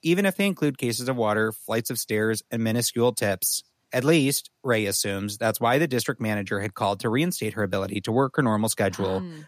even if they include cases of water, flights of stairs, and minuscule tips. At least Ray assumes that's why the district manager had called to reinstate her ability to work her normal schedule